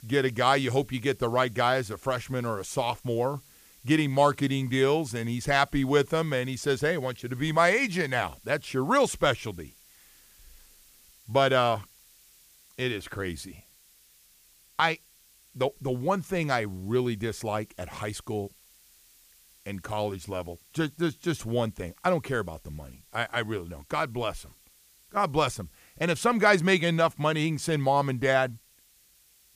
get a guy you hope you get the right guy as a freshman or a sophomore getting marketing deals and he's happy with them and he says hey i want you to be my agent now that's your real specialty but uh it is crazy i the, the one thing i really dislike at high school and college level just, just, just one thing i don't care about the money I, I really don't god bless him god bless him and if some guy's making enough money he can send mom and dad